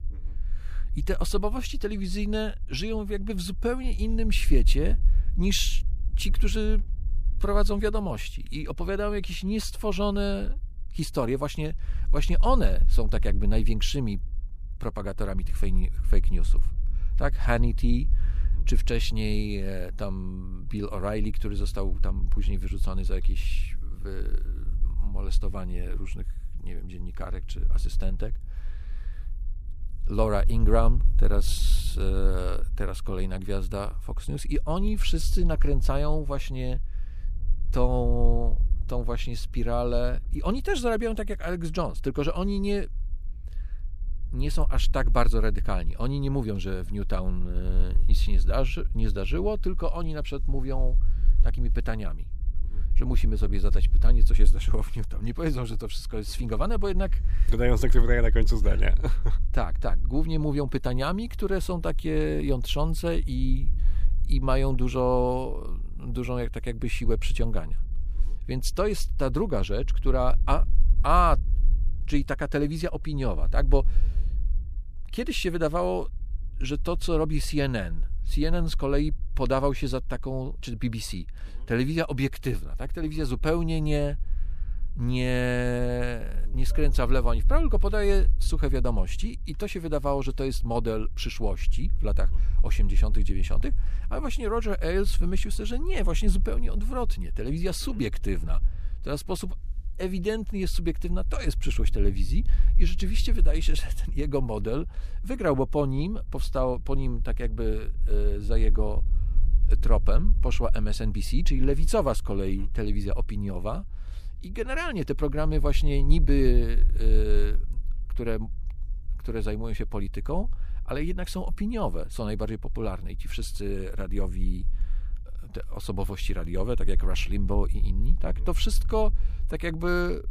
I te osobowości telewizyjne żyją w jakby w zupełnie innym świecie niż ci, którzy prowadzą wiadomości i opowiadają jakieś niestworzone. Historie, właśnie, właśnie one są tak jakby największymi propagatorami tych fake newsów. Tak? Hannity, czy wcześniej tam Bill O'Reilly, który został tam później wyrzucony za jakieś wy- molestowanie różnych, nie wiem, dziennikarek czy asystentek. Laura Ingram, teraz, teraz kolejna gwiazda Fox News. I oni wszyscy nakręcają właśnie tą... Właśnie spirale, i oni też zarabiają tak jak Alex Jones, tylko że oni nie, nie są aż tak bardzo radykalni. Oni nie mówią, że w Newtown y, nic się nie, zdarzy, nie zdarzyło, tylko oni na przykład mówią takimi pytaniami, mhm. że musimy sobie zadać pytanie, co się zdarzyło w Newtown. Nie powiedzą, że to wszystko jest sfingowane, bo jednak. Wydając tak, to wydaje na końcu zdania. Tak, tak. Głównie mówią pytaniami, które są takie jątrzące i, i mają dużo dużą, tak jakby siłę przyciągania. Więc to jest ta druga rzecz, która. A, a, czyli taka telewizja opiniowa, tak? Bo kiedyś się wydawało, że to, co robi CNN. CNN z kolei podawał się za taką. czy BBC. Telewizja obiektywna, tak? Telewizja zupełnie nie. Nie nie skręca w lewo ani w prawo, tylko podaje suche wiadomości, i to się wydawało, że to jest model przyszłości w latach 80., 90., ale właśnie Roger Ailes wymyślił sobie, że nie, właśnie zupełnie odwrotnie. Telewizja subiektywna, w ten sposób ewidentny, jest subiektywna, to jest przyszłość telewizji, i rzeczywiście wydaje się, że ten jego model wygrał, bo po nim powstało, po nim tak jakby za jego tropem, poszła MSNBC, czyli lewicowa z kolei telewizja opiniowa. I generalnie te programy, właśnie niby, y, które, które zajmują się polityką, ale jednak są opiniowe, są najbardziej popularne. I ci wszyscy radiowi, te osobowości radiowe, tak jak Rush Limbo i inni, tak? to wszystko tak jakby